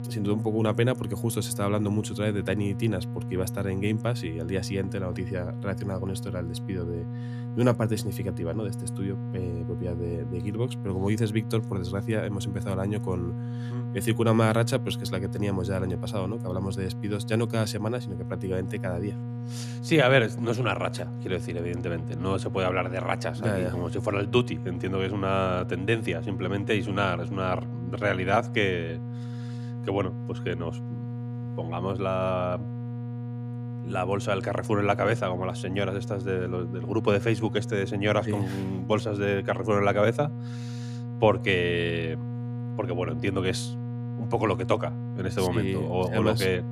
sin duda un poco una pena porque justo se estaba hablando mucho otra vez de Tiny Tina's porque iba a estar en Game Pass y al día siguiente la noticia relacionada con esto era el despido de de una parte significativa ¿no? de este estudio eh, propiedad de, de Gearbox. Pero como dices, Víctor, por desgracia, hemos empezado el año con. decir, mm. una mala racha, pues que es la que teníamos ya el año pasado, ¿no? Que hablamos de despidos ya no cada semana, sino que prácticamente cada día. Sí, a ver, no es una racha, quiero decir, evidentemente. No se puede hablar de rachas, ya aquí, ya. como si fuera el duty. Entiendo que es una tendencia, simplemente, y es una, es una realidad que. que bueno, pues que nos pongamos la. La bolsa del Carrefour en la cabeza, como las señoras estas del grupo de Facebook este de señoras sí. con bolsas de Carrefour en la cabeza, porque, porque bueno, entiendo que es un poco lo que toca en este sí, momento, o, o, lo que,